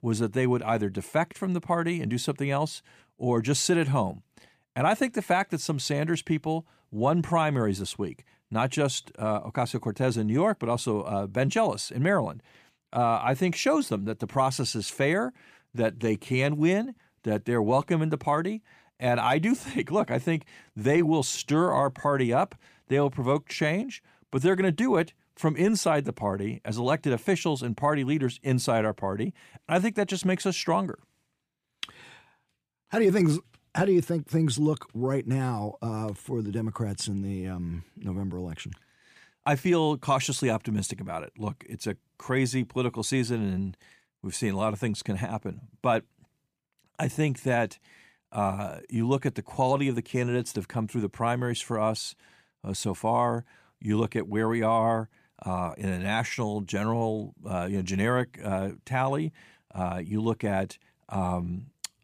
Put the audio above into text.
was that they would either defect from the party and do something else or just sit at home. And I think the fact that some Sanders people won primaries this week—not just uh, Ocasio-Cortez in New York, but also uh, Ben Jealous in Maryland—I uh, think shows them that the process is fair, that they can win, that they're welcome in the party. And I do think, look, I think they will stir our party up, they will provoke change, but they're going to do it from inside the party as elected officials and party leaders inside our party. And I think that just makes us stronger. How do you think? How do you think things look right now uh, for the Democrats in the um, November election? I feel cautiously optimistic about it. Look, it's a crazy political season, and we've seen a lot of things can happen. But I think that uh, you look at the quality of the candidates that have come through the primaries for us uh, so far, you look at where we are uh, in a national, general, uh, you know, generic uh, tally, uh, you look at um,